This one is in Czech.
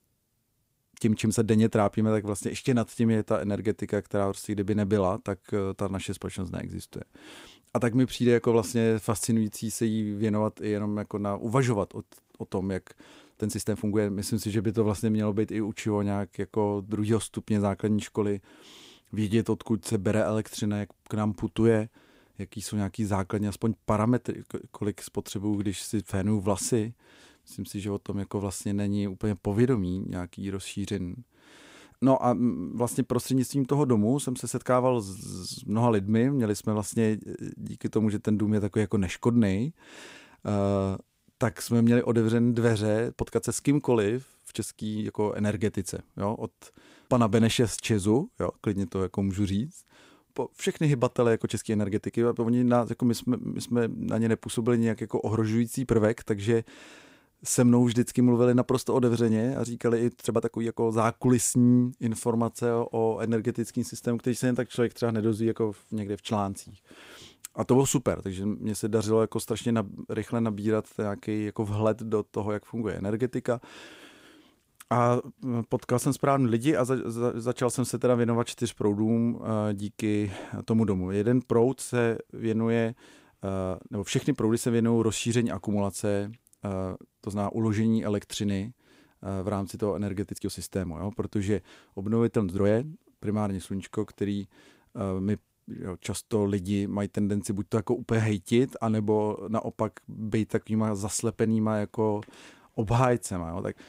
tím, čím se denně trápíme, tak vlastně ještě nad tím je ta energetika, která prostě vlastně kdyby nebyla, tak ta naše společnost neexistuje. A tak mi přijde jako vlastně fascinující se jí věnovat i jenom jako na uvažovat o, t- o tom, jak ten systém funguje. Myslím si, že by to vlastně mělo být i učivo nějak jako druhého stupně základní školy. Vědět, odkud se bere elektřina, jak k nám putuje, jaký jsou nějaký základní aspoň parametry, kolik spotřebují, když si fénu vlasy. Myslím si, že o tom jako vlastně není úplně povědomý nějaký rozšířen. No a vlastně prostřednictvím toho domu jsem se setkával s, s mnoha lidmi, měli jsme vlastně, díky tomu, že ten dům je takový jako neškodný, uh, tak jsme měli otevřené dveře potkat se s kýmkoliv v český jako energetice. Jo? Od pana Beneše z Česu, klidně to jako můžu říct, po všechny hybatele jako české energetiky. Oni na, jako my, jsme, my jsme na ně nepůsobili nějak jako ohrožující prvek, takže se mnou vždycky mluvili naprosto odevřeně a říkali i třeba takový jako zákulisní informace o, energetickém systému, který se jen tak člověk třeba nedozví jako v někde v článcích. A to bylo super, takže mě se dařilo jako strašně na, rychle nabírat nějaký jako vhled do toho, jak funguje energetika. A potkal jsem správný lidi a za, za, začal jsem se teda věnovat čtyř proudům díky tomu domu. Jeden proud se věnuje a, nebo všechny proudy se věnují rozšíření akumulace to zná uložení elektřiny v rámci toho energetického systému, jo? protože obnovitelné zdroje, primárně sluníčko, který my jo, často lidi mají tendenci buď to jako úplně hejtit, anebo naopak být takovýma zaslepenýma jako obhajcema, Jo? Tak